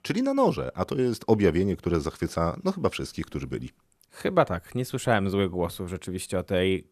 czyli na noże, a to jest objawienie, które zachwyca no, chyba wszystkich, którzy byli. Chyba tak, nie słyszałem złych głosów rzeczywiście o tej